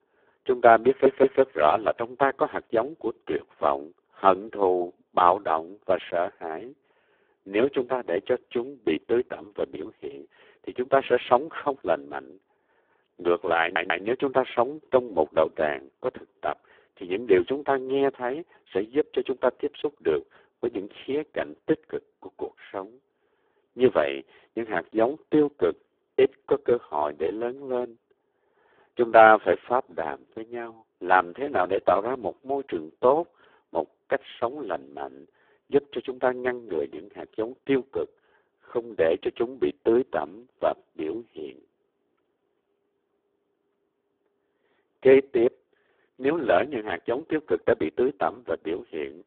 Chúng ta biết rất rõ là trong ta có hạt giống của tuyệt vọng, hận thù, bạo động và sợ hãi, nếu chúng ta để cho chúng bị tươi tẩm và biểu hiện, thì chúng ta sẽ sống không lành mạnh. Ngược lại, nếu chúng ta sống trong một đầu tràng có thực tập, thì những điều chúng ta nghe thấy sẽ giúp cho chúng ta tiếp xúc được với những khía cạnh tích cực của cuộc sống. Như vậy, những hạt giống tiêu cực ít có cơ hội để lớn lên. Chúng ta phải pháp đàm với nhau, làm thế nào để tạo ra một môi trường tốt, một cách sống lành mạnh, giúp cho chúng ta ngăn ngừa những hạt giống tiêu cực, không để cho chúng bị tưới tẩm và biểu hiện. Kế tiếp, nếu lỡ những hạt giống tiêu cực đã bị tưới tẩm và biểu hiện,